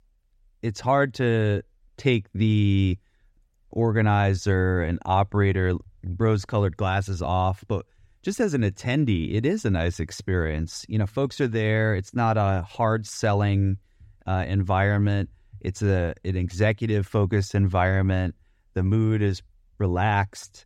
it's hard to take the organizer and operator rose-colored glasses off, but just as an attendee, it is a nice experience. you know, folks are there. it's not a hard-selling uh, environment. It's a an executive focused environment. The mood is relaxed.